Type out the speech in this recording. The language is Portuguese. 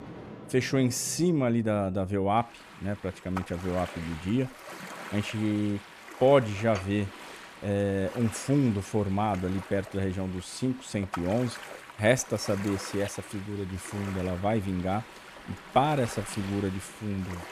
Fechou em cima ali da, da VWAP, né? praticamente a VWAP do dia. A gente pode já ver é, um fundo formado ali perto da região dos 511. Resta saber se essa figura de fundo ela vai vingar. E para essa figura de fundo